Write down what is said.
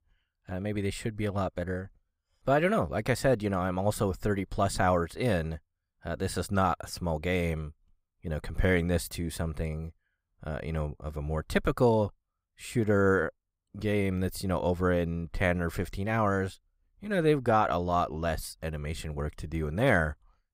Uh, maybe they should be a lot better. But I don't know. Like I said, you know, I'm also 30 plus hours in. Uh, this is not a small game. You know, comparing this to something, uh, you know, of a more typical shooter game that's, you know, over in 10 or 15 hours, you know, they've got a lot less animation work to do in there.